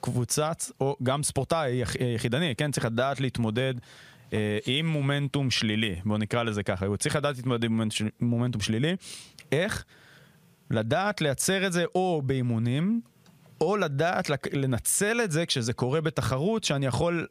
קבוצת, או גם ספורטאי, יח, יחידני, כן, צריך לדעת להתמודד עם מומנטום שלילי, בואו נקרא לזה ככה, הוא צריך לדעת להתמודד עם מומנט, מומנטום שלילי, איך לדעת לייצר את זה או באימונים, או לדעת לנצל את זה כשזה קורה בתחרות, שאני יכול